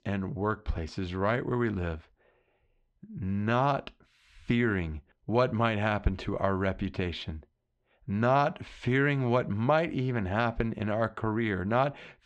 and workplaces, right where we live, not fearing what might happen to our reputation. Not fearing what might even happen in our career, not